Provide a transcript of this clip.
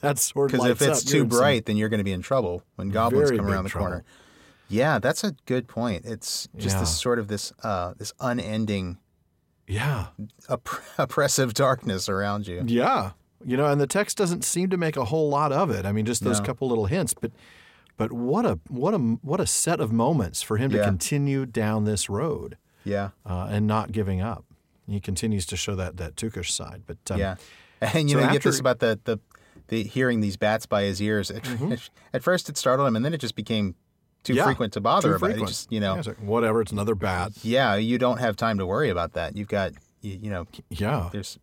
sword because if it's up, too bright some, then you're going to be in trouble when goblins come around the trouble. corner. Yeah, that's a good point. It's just yeah. this sort of this uh this unending, yeah, opp- oppressive darkness around you. Yeah, you know, and the text doesn't seem to make a whole lot of it. I mean, just those no. couple little hints, but but what a what a what a set of moments for him yeah. to continue down this road. Yeah, uh, and not giving up, he continues to show that that tukish side. But um, yeah, and you, so know, you get this he... about the the the hearing these bats by his ears. Mm-hmm. It, at first, it startled him, and then it just became too yeah. frequent to bother too about. It just, you know, yeah, it's like, whatever, it's another bat. Yeah, you don't have time to worry about that. You've got you, you know, yeah. there's